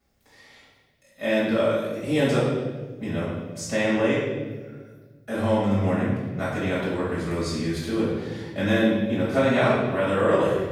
and uh, he ends up, you know, staying late at home in the morning, not getting out to work as early as he used to, and, and then you know cutting out rather early